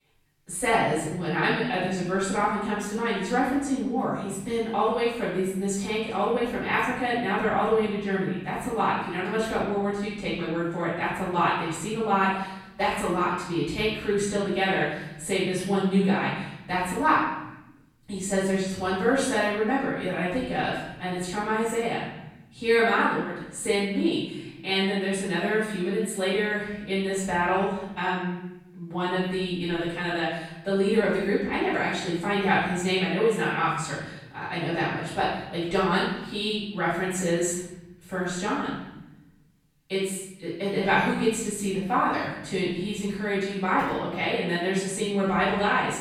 says, when I'm, uh, there's a verse that often comes to mind. He's referencing war. He's been all the way from these, this tank, all the way from Africa. Now they're all the way into Germany. That's a lot. If you don't know much about World War II, take my word for it. That's a lot. They've seen a lot. That's a lot to be a tank crew still together, save this one new guy. That's a lot. He says, There's this one verse that I remember, that I think of, and it's from Isaiah. Here am I, Lord, send me. And then there's another few minutes later in this battle, um, one of the, you know, the kind of the, the leader of the group. I never actually find out his name. I know he's not an officer. Uh, I know that much. But like Don, he references First John. It's about who gets to see the Father. To, he's encouraging Bible, okay. And then there's a scene where Bible dies.